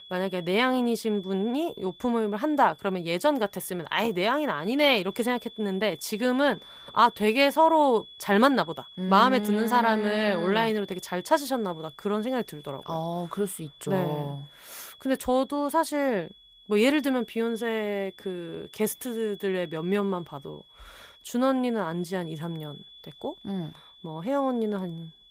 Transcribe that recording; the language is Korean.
만약에 내향인이신 분이 오픈 모임을 한다, 그러면 예전 같았으면 아, 내향인 아니네 이렇게 생각했는데 지금은 아, 되게 서로 잘 맞나 보다. 음. 마음에 드는 사람을 온라인으로 되게 잘 찾으셨나 보다. 그런 생각이 들더라고요. 아, 어, 그럴 수 있죠. 네. 근데 저도 사실. 뭐, 예를 들면, 비욘세그 게스트들의 몇몇만 봐도, 준 언니는 안지한 2, 3년 됐고, 음. 뭐, 혜영 언니는 한